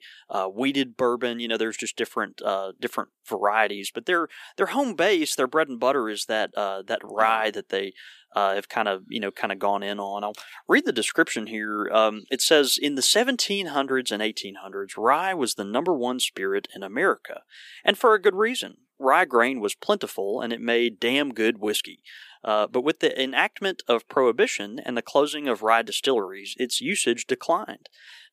a weeded bourbon. You know, there's just different uh, different varieties, but their their home base, their bread and butter, is that uh, that rye that they. Uh, have kind of you know kind of gone in on i'll read the description here um, it says in the 1700s and 1800s rye was the number one spirit in america and for a good reason rye grain was plentiful and it made damn good whiskey uh, but with the enactment of prohibition and the closing of rye distilleries its usage declined